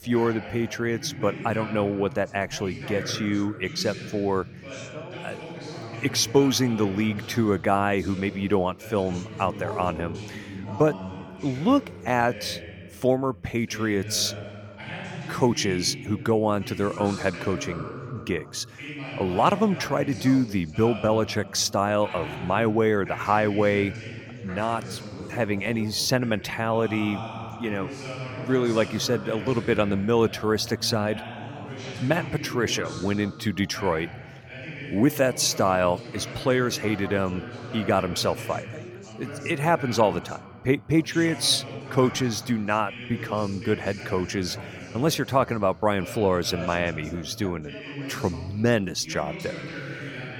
you're the Patriots, but I don't know what that actually gets you, except for uh, exposing the league to a guy who maybe you don't want film out there on him. But look at former Patriots coaches who go on to their own head coaching gigs. A lot of them try to do the Bill Belichick style of my way or the highway, not having any sentimentality, you know, really, like you said, a little bit on the militaristic side. Matt Patricia went into Detroit with that style. His players hated him. He got himself fired. It, it happens all the time. Pa- Patriots coaches do not become good head coaches unless you're talking about Brian Flores in Miami, who's doing a Tremendous job there.